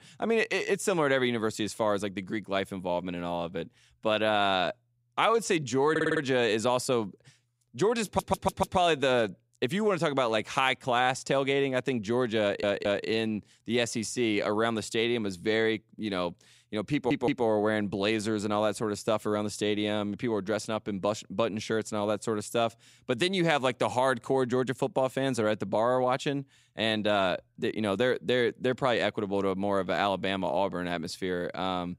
i mean it, it's similar to every university as far as like the greek life involvement and all of it but uh, i would say georgia is also Georgia's probably the, if you want to talk about like high class tailgating, I think Georgia in the SEC around the stadium is very, you know, you know people are wearing blazers and all that sort of stuff around the stadium. People are dressing up in button shirts and all that sort of stuff. But then you have like the hardcore Georgia football fans that are at the bar watching and, uh, they, you know, they're they're they're probably equitable to more of an Alabama Auburn atmosphere. Um,